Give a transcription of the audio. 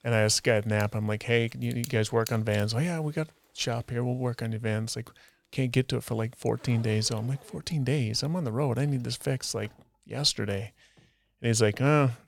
and I asked a Nap, I'm like, hey, can you guys work on vans? Oh, yeah, we got a shop here. We'll work on your vans. Like, can't get to it for like 14 days. So I'm like, 14 days? I'm on the road. I need this fixed like yesterday. And he's like, oh,